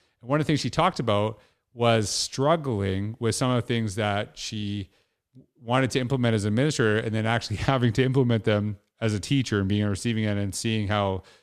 And one of the things she talked about was struggling with some of the things that she wanted to implement as an administrator and then actually having to implement them as a teacher and being receiving it and seeing how